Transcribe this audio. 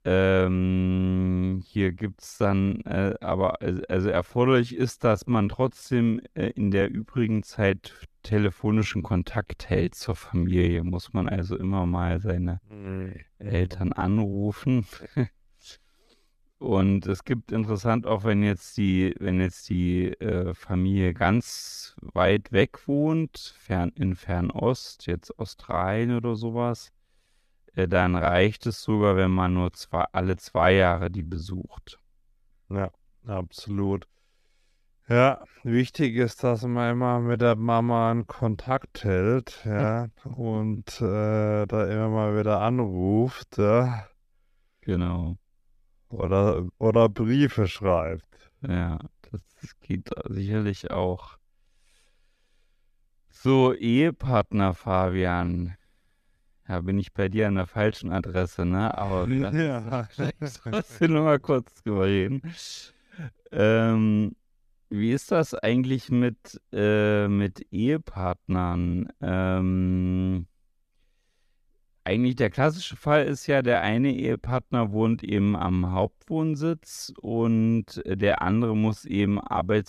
Ähm, hier gibt es dann, äh, aber also erforderlich ist, dass man trotzdem äh, in der übrigen Zeit telefonischen Kontakt hält zur Familie, muss man also immer mal seine nee. Eltern anrufen. Und es gibt interessant, auch wenn jetzt die, wenn jetzt die äh, Familie ganz weit weg wohnt, fern, in Fernost, jetzt Australien oder sowas, äh, dann reicht es sogar, wenn man nur zwei, alle zwei Jahre die besucht. Ja, absolut. Ja, wichtig ist, dass man immer mit der Mama in Kontakt hält, ja, und äh, da immer mal wieder anruft, ja, Genau. Oder oder Briefe schreibt. Ja, das, das geht sicherlich auch. So Ehepartner Fabian, da ja, bin ich bei dir an der falschen Adresse, ne? Aber das, ja, das so, noch mal kurz. Ähm, wie ist das eigentlich mit äh, mit Ehepartnern? Ähm, eigentlich der klassische Fall ist ja, der eine Ehepartner wohnt eben am Hauptwohnsitz und der andere muss eben